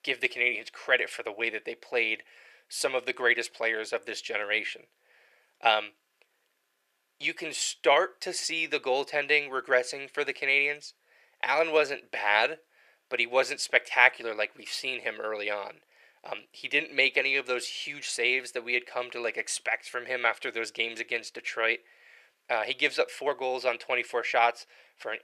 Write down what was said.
Give the Canadians credit for the way that they played some of the greatest players of this generation. Um, you can start to see the goaltending regressing for the Canadians. Allen wasn't bad, but he wasn't spectacular like we've seen him early on. Um, he didn't make any of those huge saves that we had come to like expect from him after those games against Detroit. Uh, he gives up four goals on 24 shots for an